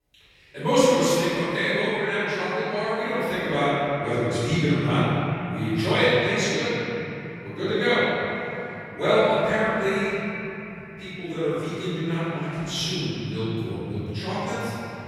and most of us think okay well we're going to have a chocolate bar we don't think about whether it's vegan or not we enjoy it tastes good we're good to go well apparently people that are vegan do not want to consume milk or milk chocolate